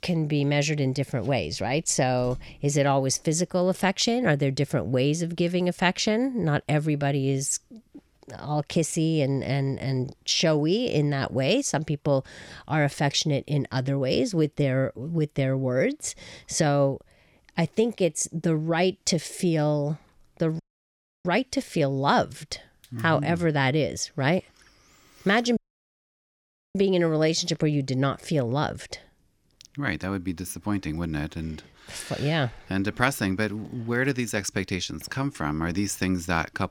can be measured in different ways right so is it always physical affection are there different ways of giving affection not everybody is all kissy and and and showy in that way some people are affectionate in other ways with their with their words so i think it's the right to feel the right to feel loved mm-hmm. however that is right imagine being in a relationship where you did not feel loved right that would be disappointing wouldn't it and but, yeah and depressing but where do these expectations come from are these things that